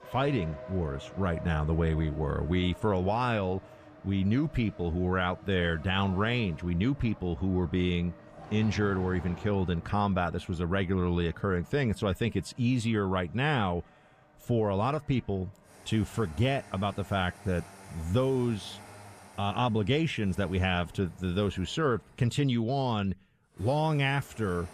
fighting wars right now the way we were. We for a while. We knew people who were out there downrange. We knew people who were being injured or even killed in combat. This was a regularly occurring thing. And so I think it's easier right now for a lot of people to forget about the fact that those uh, obligations that we have to th- those who served continue on long after